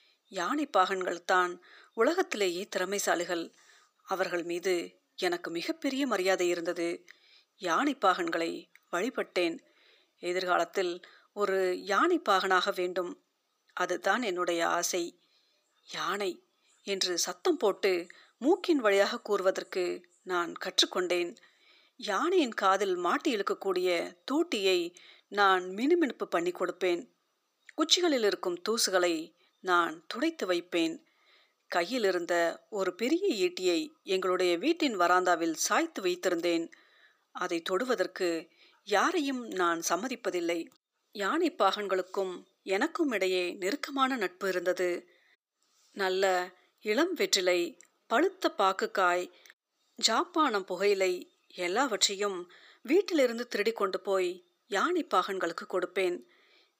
யானைப்பாகன்கள் தான் உலகத்திலேயே திறமைசாலிகள் அவர்கள் மீது எனக்கு மிகப்பெரிய மரியாதை இருந்தது யானைப்பாகன்களை வழிபட்டேன் எதிர்காலத்தில் ஒரு யானைப்பாகனாக வேண்டும் அதுதான் என்னுடைய ஆசை யானை என்று சத்தம் போட்டு மூக்கின் வழியாக கூறுவதற்கு நான் கற்றுக்கொண்டேன் யானையின் காதில் மாட்டி இழுக்கக்கூடிய தூட்டியை நான் மினுமினுப்பு பண்ணி கொடுப்பேன் குச்சிகளில் இருக்கும் தூசுகளை நான் துடைத்து வைப்பேன் கையிலிருந்த ஒரு பெரிய ஈட்டியை எங்களுடைய வீட்டின் வராந்தாவில் சாய்த்து வைத்திருந்தேன் அதை தொடுவதற்கு யாரையும் நான் சம்மதிப்பதில்லை யானைப்பாகன்களுக்கும் எனக்கும் இடையே நெருக்கமான நட்பு இருந்தது நல்ல இளம் வெற்றிலை பழுத்த பாக்குக்காய் ஜாப்பானம் புகையிலை எல்லாவற்றையும் வீட்டிலிருந்து திருடிக் கொண்டு போய் யானைப்பாகன்களுக்கு